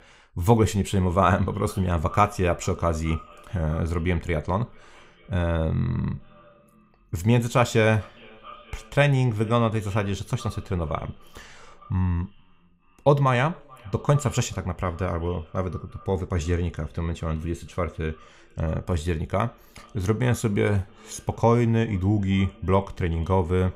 w ogóle się nie przejmowałem, po prostu miałem wakacje, a przy okazji Zrobiłem triatlon. W międzyczasie trening wyglądał w tej zasadzie, że coś tam sobie trenowałem. Od maja do końca września, tak naprawdę, albo nawet do połowy października, w tym momencie mam 24 października, zrobiłem sobie spokojny i długi blok treningowy